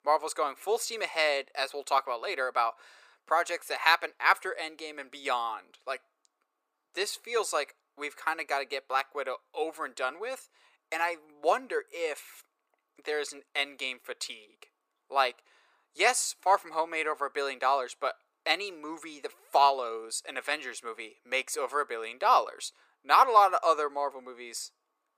Marvel's going full steam ahead, as we'll talk about later, about projects that happen after Endgame and beyond, like this feels like we've kind of got to get Black Widow over and done with. And I wonder if there is an endgame fatigue. Like, yes, Far From Home made over a billion dollars, but any movie that follows an Avengers movie makes over a billion dollars. Not a lot of other Marvel movies